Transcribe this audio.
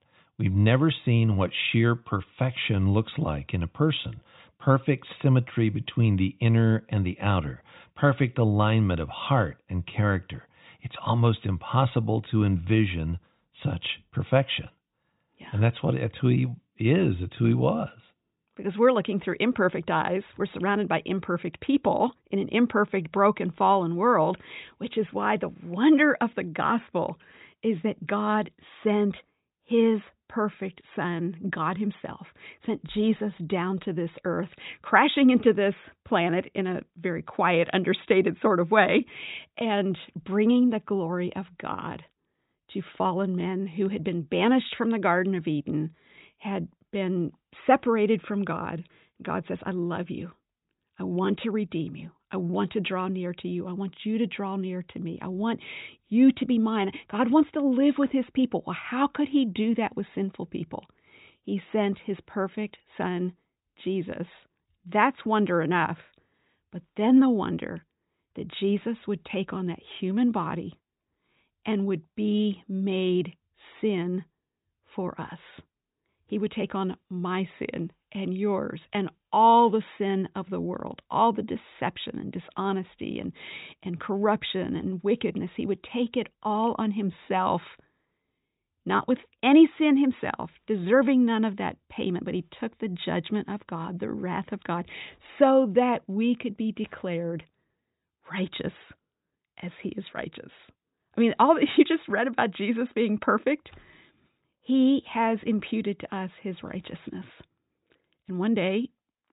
We've never seen what sheer perfection looks like in a person perfect symmetry between the inner and the outer, perfect alignment of heart and character. It's almost impossible to envision such perfection. Yeah. And that's what it's who he is, it's who he was. Because we're looking through imperfect eyes. We're surrounded by imperfect people in an imperfect, broken, fallen world, which is why the wonder of the gospel is that God sent his perfect son, God himself, sent Jesus down to this earth, crashing into this planet in a very quiet, understated sort of way, and bringing the glory of God to fallen men who had been banished from the Garden of Eden, had been. Separated from God. God says, I love you. I want to redeem you. I want to draw near to you. I want you to draw near to me. I want you to be mine. God wants to live with his people. Well, how could he do that with sinful people? He sent his perfect son, Jesus. That's wonder enough. But then the wonder that Jesus would take on that human body and would be made sin for us he would take on my sin and yours and all the sin of the world all the deception and dishonesty and and corruption and wickedness he would take it all on himself not with any sin himself deserving none of that payment but he took the judgment of god the wrath of god so that we could be declared righteous as he is righteous i mean all that you just read about jesus being perfect he has imputed to us His righteousness, and one day